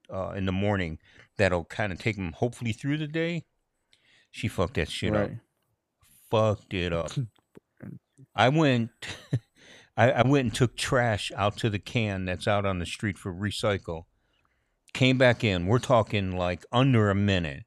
uh, in the morning that'll kind of take them hopefully through the day. She fucked that shit right. up. Fucked it up. I went, I, I went and took trash out to the can that's out on the street for recycle. Came back in. We're talking like under a minute.